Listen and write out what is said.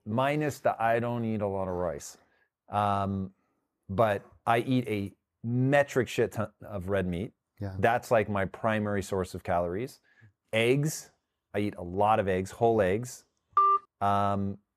minus that i don't eat a lot of rice um, but i eat a metric shit ton of red meat yeah. that's like my primary source of calories eggs i eat a lot of eggs whole eggs um,